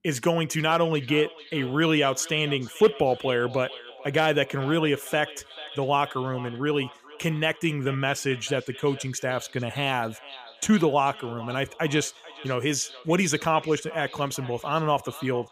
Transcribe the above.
is going to not only get a really outstanding football player but a guy that can really affect the locker room and really connecting the message that the coaching staff's going to have to the locker room and i i just you know his what he's accomplished at clemson both on and off the field